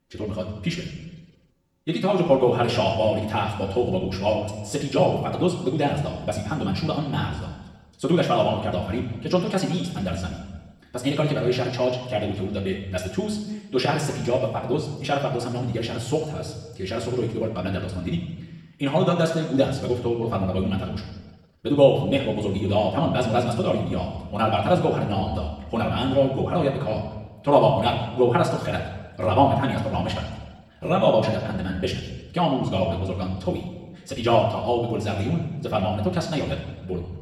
چطور میخواد پیش بره یکی تاج پرگوهر شاهوار یکی تخت با توق و با گوشوار سپیجاب و فقدوز به گودرز داد بسی پند و منشور آن مرز داد ستودش فراوان رو کرد آفرین که چون تو کسی نیست اندر زمین پس این کاری که برای شهر چاج کرده بود که او رو داد به دست توس دو شهر سپیجاب و فقدوز این شهر فقدوز هم نام دیگر شهر سقط هست که شهر سقط رو یک دو بار قبلا در داستان دیدیم اینها رو داد دست گودرس و گفت تو برو فرمان روای اون منطقه باشو بدو گفت مهر و بزرگی و داد همان بزم و رزم از تو داریم یاد هنر برتر از گوهر نام دار هنرمند را گوهر آید به کار تو را با هنر گوهر از تو خرد روانت همی از تو رامش برد روا باشه در پند من بشنوی که آموزگار بزرگان توی سپیجاب تا آب گلزریون ز فرمان تو کس نیاید برون